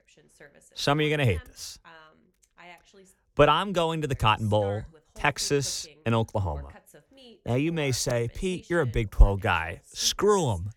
Some of you are going to hate this. But I'm going to the Cotton Bowl, Texas, and Oklahoma. Now, you may say, Pete, you're a Big 12 guy. Screw them.